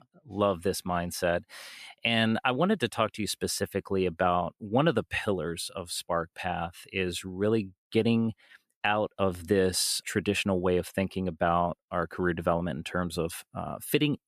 love this mindset and i wanted to talk to you specifically about one of the pillars of spark path is really getting out of this traditional way of thinking about our career development in terms of uh, fitting